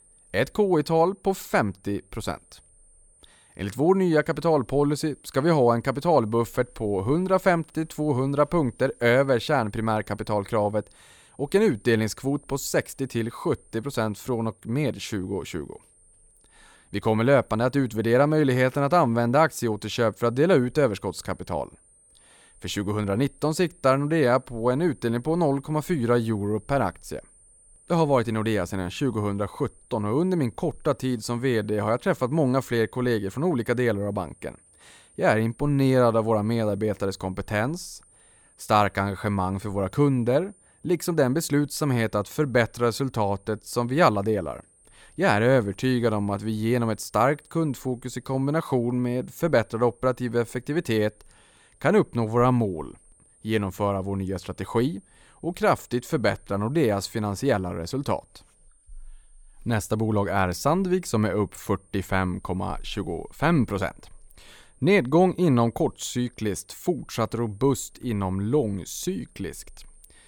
ett KI-tal på 50%. Enligt vår nya kapitalpolicy ska vi ha en kapitalbuffert på 150-200 punkter över kärnprimärkapitalkravet och en utdelningskvot på 60-70% från och med 2020. Vi kommer löpande att utvärdera möjligheten att använda aktieåterköp för att dela ut överskottskapital. För 2019 siktar Nordea på en utdelning på 0,4 euro per aktie. Jag har varit i Nordea sedan 2017 och under min korta tid som VD har jag träffat många fler kollegor från olika delar av banken. Jag är imponerad av våra medarbetares kompetens, starka engagemang för våra kunder, liksom den beslutsamhet att förbättra resultatet som vi alla delar. Jag är övertygad om att vi genom ett starkt kundfokus i kombination med förbättrad operativ effektivitet kan uppnå våra mål, genomföra vår nya strategi, och kraftigt förbättrar Nordeas finansiella resultat. Nästa bolag är Sandvik som är upp 45,25%. Nedgång inom kortcykliskt, fortsatt robust inom långcykliskt.